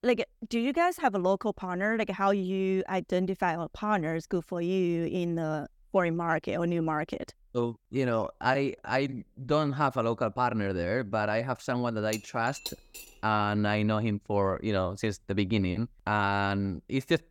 like, a, do you guys have a local partner like how you identify a partner is good for you in the foreign market or new market so you know i i don't have a local partner there but i have someone that i trust and I know him for you know since the beginning, and it's just